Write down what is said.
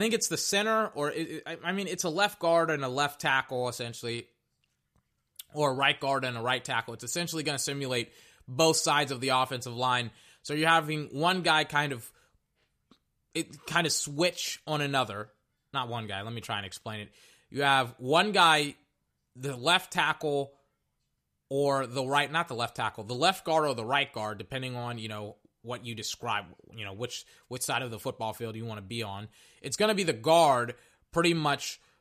it's the center, or it, it, I mean, it's a left guard and a left tackle essentially, or a right guard and a right tackle. It's essentially going to simulate both sides of the offensive line. So you're having one guy kind of, it kind of switch on another. Not one guy. Let me try and explain it. You have one guy, the left tackle, or the right. Not the left tackle. The left guard or the right guard, depending on you know what you describe you know which which side of the football field you want to be on it's gonna be the guard pretty much